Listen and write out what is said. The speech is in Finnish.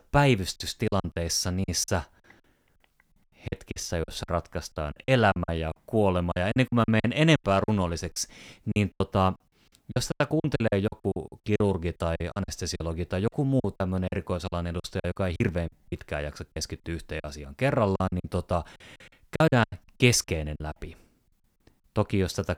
päivystystilanteissa niissä hetkissä, joissa ratkaistaan elämä ja kuolema. Ja ennen kuin mä meen enempää runolliseksi, niin tota, jos tätä kuuntelee joku kirurgi tai anestesiologi tai joku muu tämmöinen erikoisalan edustaja, joka ei hirveän pitkään jaksa keskittyä yhteen asiaan kerrallaan, niin tota, käydään keskeinen läpi. Toki, jos tätä